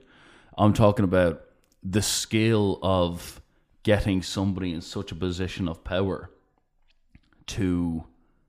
I'm talking about the skill of getting somebody in such a position of power to